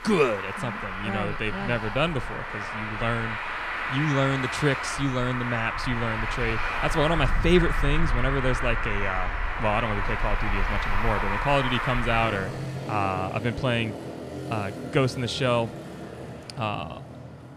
good at something. You right, know that they've right. never done before because you learn you learn the tricks you learn the maps you learn the trade that's one of my favorite things whenever there's like a uh, well i don't really play call of duty as much anymore but when call of duty comes out or uh, i've been playing uh, ghost in the shell uh,